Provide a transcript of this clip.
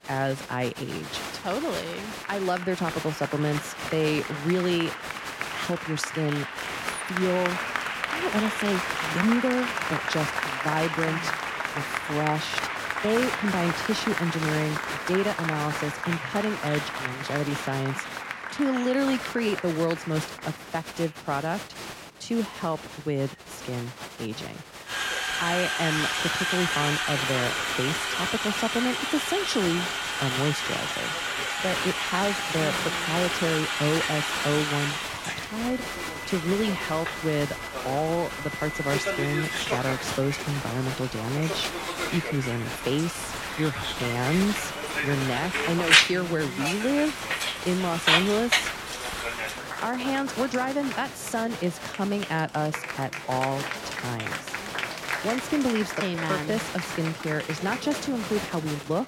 as I age. Totally. I love their topical supplements. They really help your skin feel. I don't want to say younger, but just vibrant, mm. refreshed. They combine tissue engineering, data analysis, and cutting edge longevity science to literally create the world's most effective product to help with skin aging. I am particularly fond of their face topical supplement. It's essentially a moisturizer, but it has their mm-hmm. proprietary OS01 peptide to really help with all the parts of our skin that are exposed to environmental damage you can use it on your face your hands your neck i know here mm-hmm. where we live in los angeles our hands we're driving that sun is coming at us at all times one skin believes the Amen. purpose of skincare is not just to improve how we